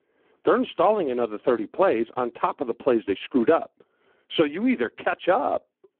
They're installing another 30 plays on top of the plays they screwed up. So you either catch up